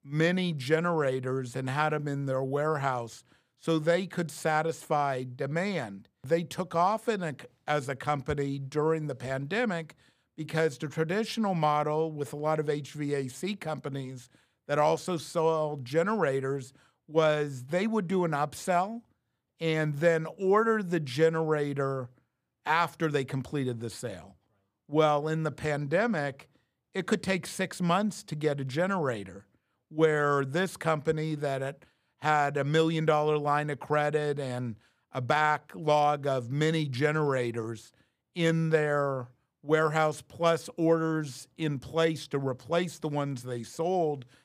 many generators and had them in their warehouse so they could satisfy demand. They took off in a, as a company during the pandemic because the traditional model with a lot of HVAC companies that also sell generators. Was they would do an upsell and then order the generator after they completed the sale? Well, in the pandemic, it could take six months to get a generator. Where this company that had a million dollar line of credit and a backlog of many generators in their warehouse, plus orders in place to replace the ones they sold,